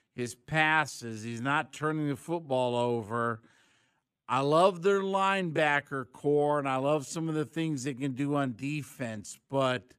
his passes. He's not turning the football over. I love their linebacker core, and I love some of the things they can do on defense. But